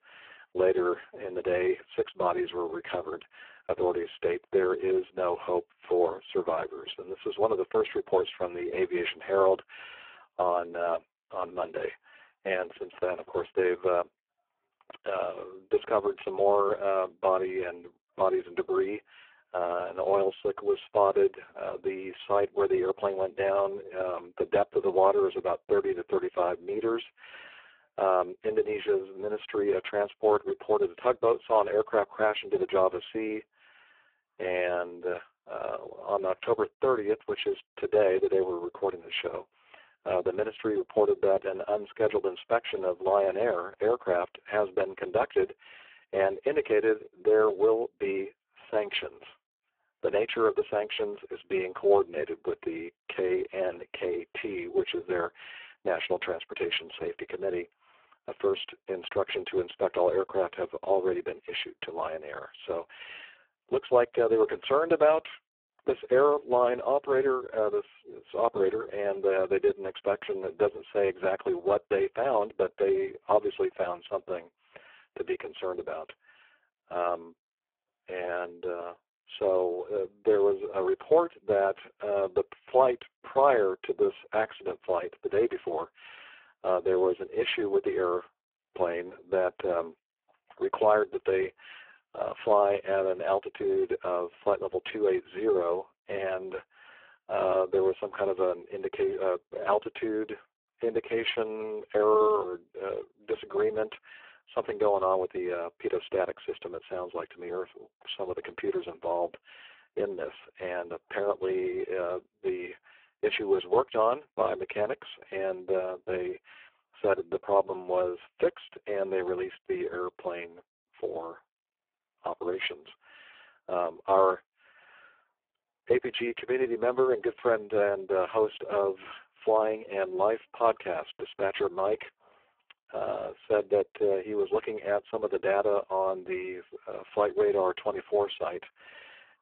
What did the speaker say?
Later in the day, six bodies were recovered. Authorities state there is no hope for survivors, and this is one of the first reports from the Aviation Herald on uh, on Monday. And since then, of course, they've uh, uh, discovered some more uh, body and bodies and debris. Uh, an oil slick was spotted. Uh, the site where the airplane went down, um, the depth of the water is about 30 to 35 meters. Um, Indonesia's Ministry of Transport reported a tugboat saw an aircraft crash into the Java Sea. And uh, on October 30th, which is today, the day we're recording the show, uh, the ministry reported that an unscheduled inspection of Lion Air aircraft has been conducted and indicated there will be sanctions. The nature of the sanctions is being coordinated with the KNKT, which is their National Transportation Safety Committee. A first instruction to inspect all aircraft have already been issued to Lion Air. So, looks like uh, they were concerned about this airline operator, uh, this this operator, and uh, they did an inspection. It doesn't say exactly what they found, but they obviously found something to be concerned about, um, and. Uh, so uh, there was a report that uh, the flight prior to this accident flight the day before uh, there was an issue with the airplane that um, required that they uh, fly at an altitude of flight level 280 and uh, there was some kind of an indica- uh, altitude indication error or uh, disagreement Something going on with the uh, pedostatic system, it sounds like to me, or some of the computers involved in this. And apparently, uh, the issue was worked on by mechanics and uh, they said the problem was fixed and they released the airplane for operations. Um, our APG community member and good friend and uh, host of Flying and Life podcast, Dispatcher Mike. Uh, said that uh, he was looking at some of the data on the uh, flight radar 24 site